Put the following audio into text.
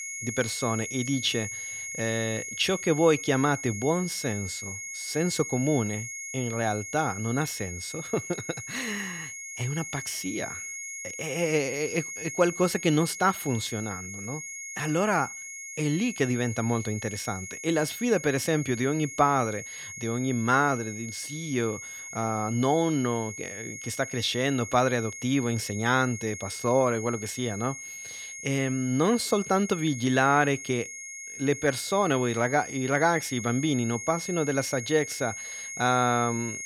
di persone e dice. Eh, ciò che voi chiamate buonsenso senso comune in realtà non ha senso è una pazzia è, è, è qualcosa che non sta funzionando no? allora è lì che diventa molto interessante e la sfida per esempio di ogni padre di ogni madre, di un zio uh, nonno che, che sta crescendo padre adottivo, insegnante, pastore quello che sia no? eh, non soltanto vigilare che le persone o i ragazzi, i bambini non passino dalla saggezza um,